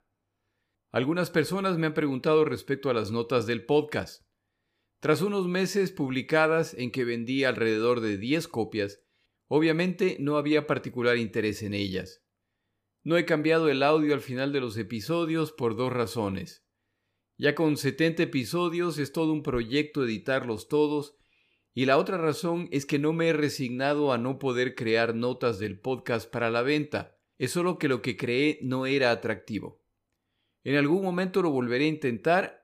Algunas personas me han preguntado respecto a las notas del podcast. Tras unos meses publicadas en que vendí alrededor de 10 copias, obviamente no había particular interés en ellas. No he cambiado el audio al final de los episodios por dos razones. Ya con 70 episodios es todo un proyecto editarlos todos y la otra razón es que no me he resignado a no poder crear notas del podcast para la venta. Es solo que lo que creé no era atractivo. En algún momento lo volveré a intentar